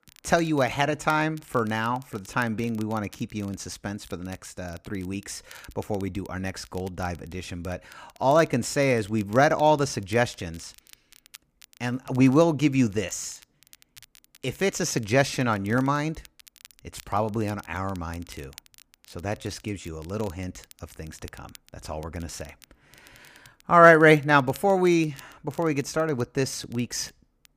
tell you ahead of time for now for the time being we want to keep you in suspense for the next uh, 3 weeks before we do our next gold dive edition but all i can say is we've read all the suggestions and we will give you this if it's a suggestion on your mind it's probably on our mind too so that just gives you a little hint of things to come that's all we're going to say all right ray now before we before we get started with this week's